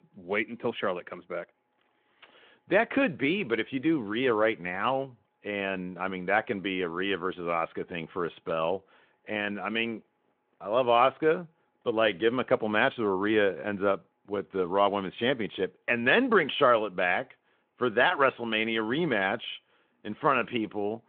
wait until Charlotte comes back. That could be, but if you do Rhea right now, and I mean that can be a Rhea versus Oscar thing for a spell. And I mean, I love Oscar, but like give him a couple matches where Rhea ends up with the Raw Women's Championship, and then bring Charlotte back for that WrestleMania rematch in front of people.